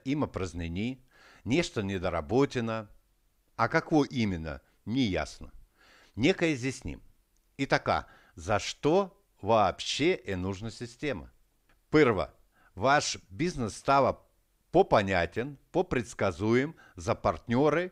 есть празнени, нечто то недоработано, а какво именно, не ясно, нека И Итак, за что вообще и нужна система? Первое, ваш бизнес стал попонятен, попредсказуем за партнеры